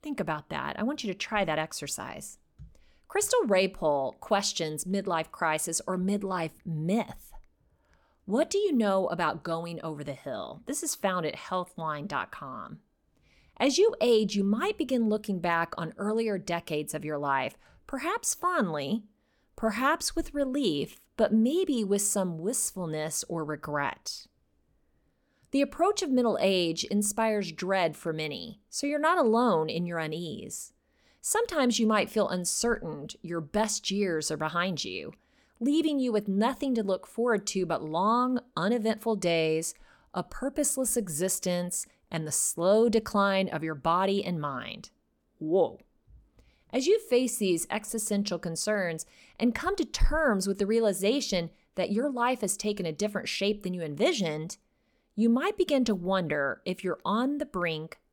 Think about that. I want you to try that exercise. Crystal Raypole questions midlife crisis or midlife myth. What do you know about going over the hill? This is found at healthline.com. As you age, you might begin looking back on earlier decades of your life, perhaps fondly, perhaps with relief, but maybe with some wistfulness or regret. The approach of middle age inspires dread for many, so you're not alone in your unease. Sometimes you might feel uncertain your best years are behind you, leaving you with nothing to look forward to but long, uneventful days, a purposeless existence, and the slow decline of your body and mind. Whoa! As you face these existential concerns and come to terms with the realization that your life has taken a different shape than you envisioned, you might begin to wonder if you're on the brink